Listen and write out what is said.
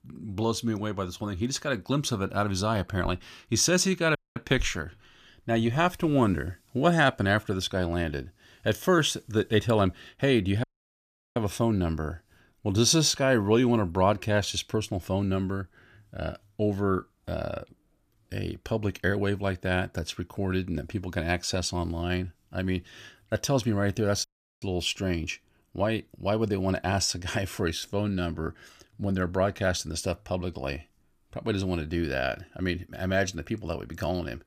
blows me away by this whole thing. He just got a glimpse of it out of his eye, apparently. He says he got a picture. Now, you have to wonder what happened after this guy landed. At first, they tell him, hey, do you have a phone number? Well, does this guy really want to broadcast his personal phone number uh, over uh, a public airwave like that that's recorded and that people can access online? I mean, that tells me right there that's a little strange. Why why would they want to ask the guy for his phone number when they're broadcasting the stuff publicly? Probably doesn't want to do that. I mean, imagine the people that would be calling him.